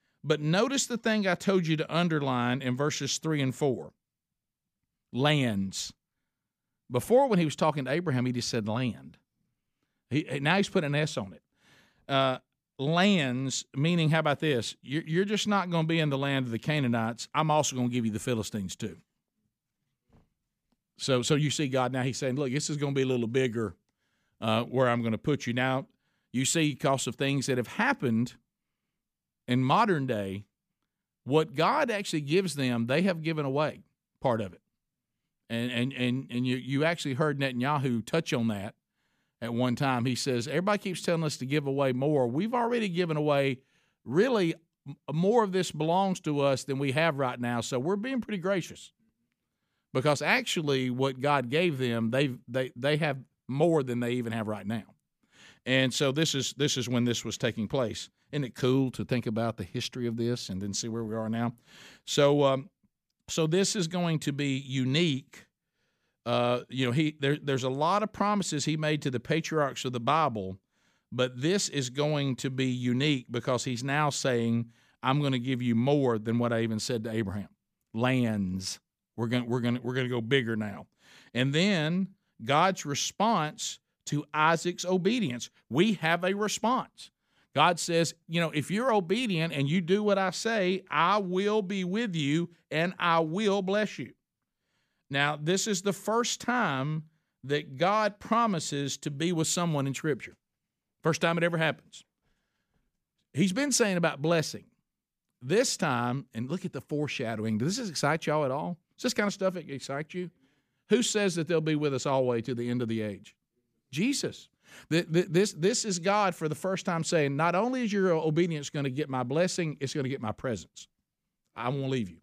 But notice the thing I told you to underline in verses three and four lands before when he was talking to abraham he just said land he, now he's put an s on it uh, lands meaning how about this you're, you're just not going to be in the land of the canaanites i'm also going to give you the philistines too so so you see god now he's saying look this is going to be a little bigger uh, where i'm going to put you now you see because of things that have happened in modern day what god actually gives them they have given away part of it and, and, and, and, you, you actually heard Netanyahu touch on that at one time. He says, everybody keeps telling us to give away more. We've already given away really more of this belongs to us than we have right now. So we're being pretty gracious because actually what God gave them, they've, they, they have more than they even have right now. And so this is, this is when this was taking place. Isn't it cool to think about the history of this and then see where we are now. So, um, So this is going to be unique. Uh, You know, there's a lot of promises he made to the patriarchs of the Bible, but this is going to be unique because he's now saying, "I'm going to give you more than what I even said to Abraham. Lands. We're going. We're going. We're going to go bigger now. And then God's response to Isaac's obedience. We have a response. God says, you know, if you're obedient and you do what I say, I will be with you and I will bless you." Now this is the first time that God promises to be with someone in scripture. first time it ever happens. He's been saying about blessing this time, and look at the foreshadowing. does this excite y'all at all? Is this kind of stuff that excites you? Who says that they'll be with us all the way to the end of the age? Jesus? this is god for the first time saying not only is your obedience going to get my blessing it's going to get my presence i won't leave you